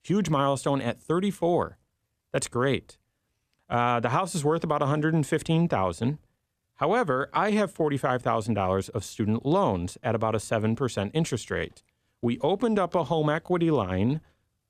Huge milestone at 34. That's great. Uh, the house is worth about 115,000. However, I have $45,000 of student loans at about a 7% interest rate. We opened up a home equity line